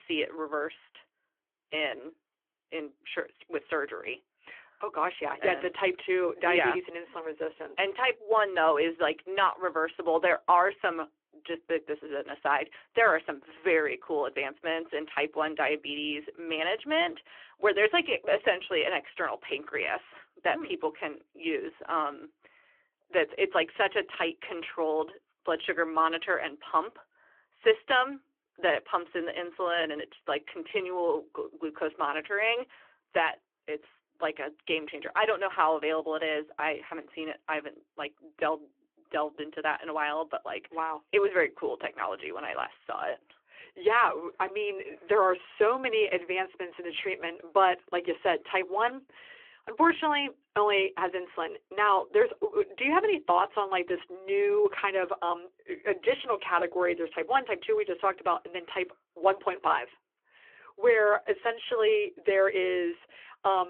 see it reversed in in with surgery Oh gosh, yeah, yeah. And, the type two diabetes yeah. and insulin resistance, and type one though is like not reversible. There are some. Just like, this is an aside. There are some very cool advancements in type one diabetes management, where there's like essentially an external pancreas that mm. people can use. Um, that's it's like such a tight controlled blood sugar monitor and pump system that it pumps in the insulin and it's like continual gl- glucose monitoring that it's like a game changer i don't know how available it is i haven't seen it i haven't like delved, delved into that in a while but like wow. it was very cool technology when i last saw it yeah i mean there are so many advancements in the treatment but like you said type 1 unfortunately only has insulin now there's do you have any thoughts on like this new kind of um, additional category there's type 1 type 2 we just talked about and then type 1.5 where essentially there is